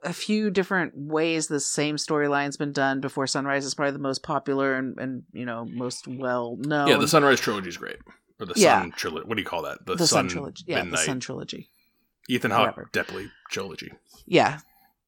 a few different ways the same storyline's been done before Sunrise is probably the most popular and, and you know, most well known. Yeah, the Sunrise trilogy is great. Or the yeah. Sun trilogy. What do you call that? The, the sun, sun trilogy. Midnight. Yeah, the Sun trilogy. Ethan Harper Depley geology Yeah.